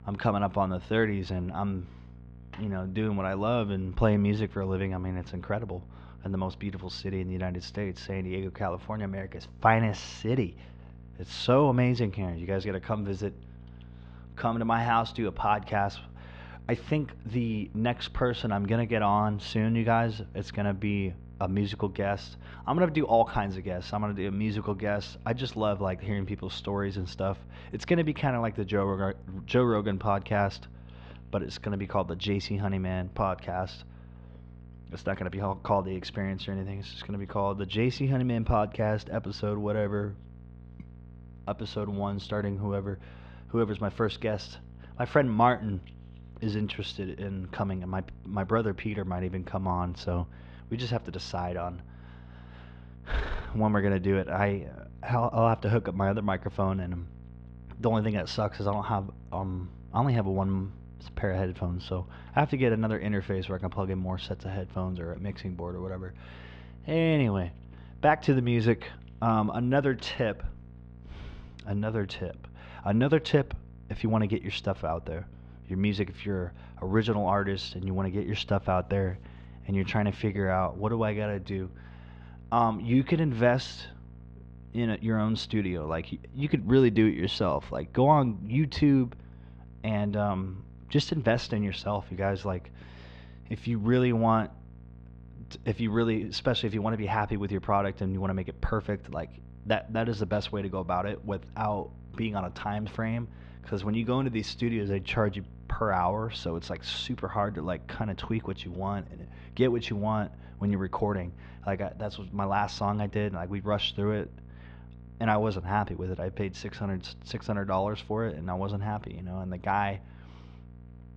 I'm coming up on the thirties and I'm, you know, doing what I love and playing music for a living. I mean, it's incredible. And the most beautiful city in the United States, San Diego, California, America's finest city. It's so amazing. here. you guys got to come visit, come to my house, do a podcast. I think the next person I'm going to get on soon, you guys, it's going to be, a musical guest i'm gonna to to do all kinds of guests i'm gonna do a musical guest i just love like hearing people's stories and stuff it's gonna be kind of like the joe, rog- joe rogan podcast but it's gonna be called the jc honeyman podcast it's not gonna be called the experience or anything it's just gonna be called the jc honeyman podcast episode whatever episode one starting whoever whoever's my first guest my friend martin is interested in coming my, my brother peter might even come on so we just have to decide on when we're gonna do it. I I'll have to hook up my other microphone, and the only thing that sucks is I don't have um I only have a one pair of headphones, so I have to get another interface where I can plug in more sets of headphones or a mixing board or whatever. Anyway, back to the music. Um, another tip. Another tip. Another tip. If you want to get your stuff out there, your music. If you're original artist and you want to get your stuff out there. And you're trying to figure out what do I gotta do? Um, You could invest in your own studio. Like you could really do it yourself. Like go on YouTube and um, just invest in yourself, you guys. Like if you really want, if you really, especially if you want to be happy with your product and you want to make it perfect, like that—that is the best way to go about it without being on a time frame. Because when you go into these studios, they charge you. Per hour, so it's like super hard to like kind of tweak what you want and get what you want when you're recording. Like I, that's what my last song I did, and like we rushed through it, and I wasn't happy with it. I paid 600 dollars for it, and I wasn't happy, you know. And the guy,